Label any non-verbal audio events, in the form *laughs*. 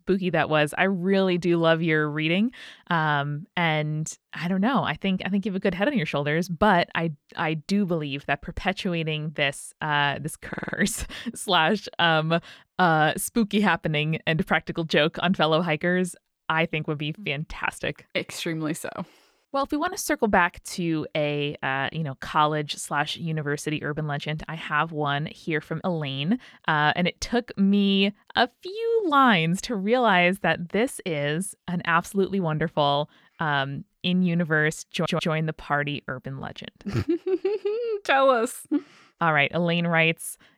that was i really do love your reading um and i don't know i think i think you have a good head on your shoulders but i i do believe that perpetuating this uh this curse *laughs* slash um uh spooky happening and practical joke on fellow hikers I think would be fantastic, extremely so. Well, if we want to circle back to a, uh, you know, college slash university urban legend, I have one here from Elaine, uh, and it took me a few lines to realize that this is an absolutely wonderful um, in-universe join the party urban legend. *laughs* *laughs* Tell us. *laughs* All right, Elaine writes,